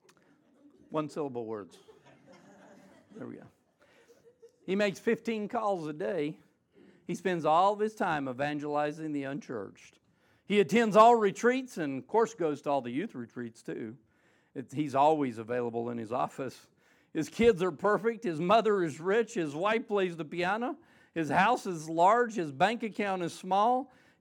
One-syllable words. There we go. He makes 15 calls a day. He spends all of his time evangelizing the unchurched. He attends all retreats and, of course, goes to all the youth retreats too. It, he's always available in his office. His kids are perfect. His mother is rich. His wife plays the piano. His house is large. His bank account is small.